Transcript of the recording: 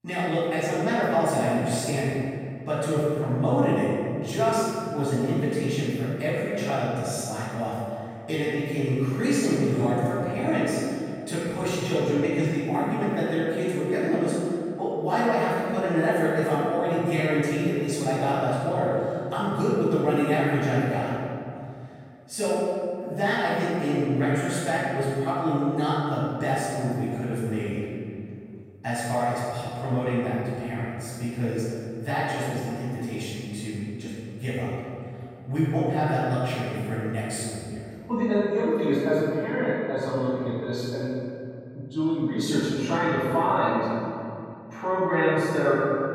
Now, look, as a matter of policy, I understand it, but to have promoted it just was an invitation for every child to slack off. And it became increasingly hard for parents to push children because the argument that their kids were giving them was, well, why do I have to put in an effort if I'm already guaranteed at least what I got last quarter? I'm good with the running average I've got. So, that I think in retrospect was probably not the best move we could have made as far as p- promoting that to parents because that just was the invitation to just give up. We won't have that luxury for next school year. Well, the, and the other thing is, as a parent, as I'm looking at this and doing research and trying to find, programs that are